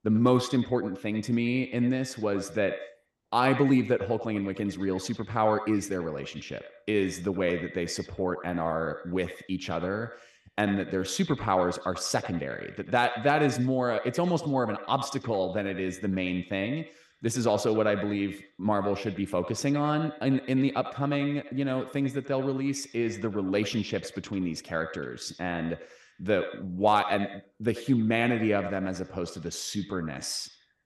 the most important thing to me in this was that I believe that Hulkling and Wiccan's real superpower is their relationship, is the way that they support and are with each other and that their superpowers are secondary. That that that is more it's almost more of an obstacle than it is the main thing. This is also what I believe Marvel should be focusing on in in the upcoming, you know, things that they'll release is the relationships between these characters and the why and the humanity of them as opposed to the superness